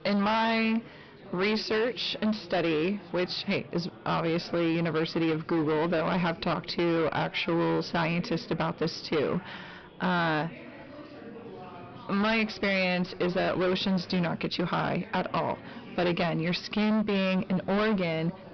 in my research and study which hey is obviously University of Google though I have talked to actual scientists about this too uh, my experience is that lotions do not get you high at all but again your skin being an organ